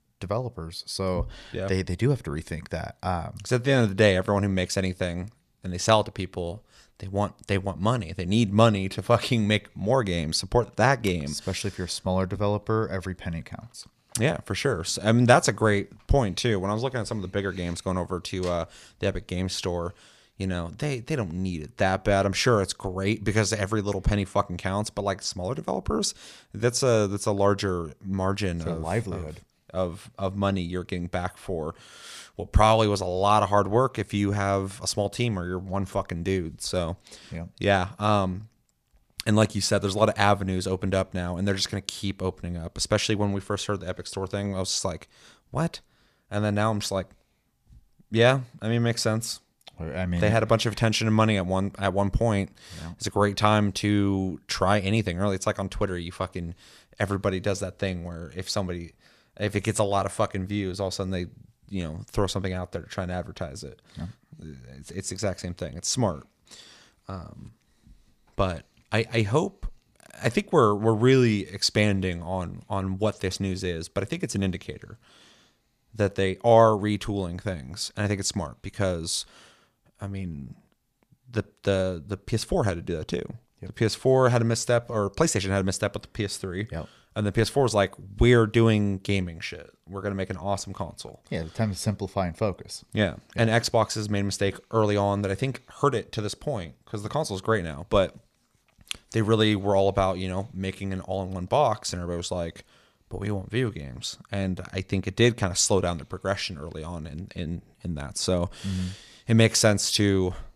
developers, so yeah. they, they do have to rethink that. Because um, at the end of the day, everyone who makes anything and they sell it to people, they want they want money. They need money to fucking make more games, support that game. Especially if you're a smaller developer, every penny counts. Yeah, for sure. So, I mean, that's a great point too. When I was looking at some of the bigger games going over to uh, the Epic Games Store. You know, they they don't need it that bad. I'm sure it's great because every little penny fucking counts, but like smaller developers, that's a that's a larger margin it's of livelihood of, of of money you're getting back for what probably was a lot of hard work if you have a small team or you're one fucking dude. So yeah. yeah. Um and like you said, there's a lot of avenues opened up now and they're just gonna keep opening up, especially when we first heard the Epic Store thing. I was just like, What? And then now I'm just like, Yeah, I mean it makes sense. I mean, they had a bunch of attention and money at one at one point. Yeah. It's a great time to try anything Really, It's like on Twitter, you fucking everybody does that thing where if somebody if it gets a lot of fucking views, all of a sudden they, you know, throw something out there to try and advertise it. Yeah. It's, it's the exact same thing. It's smart. Um, but I, I hope I think we're we're really expanding on on what this news is, but I think it's an indicator that they are retooling things. And I think it's smart because I mean, the, the the PS4 had to do that too. Yep. The PS4 had a misstep, or PlayStation had a misstep with the PS3. Yep. And the PS4 was like, we're doing gaming shit. We're going to make an awesome console. Yeah, the time to simplify and focus. Yeah. yeah. And has made a mistake early on that I think hurt it to this point because the console is great now, but they really were all about you know making an all in one box. And everybody was like, but we want video games. And I think it did kind of slow down the progression early on in, in, in that. So. Mm-hmm. It makes sense to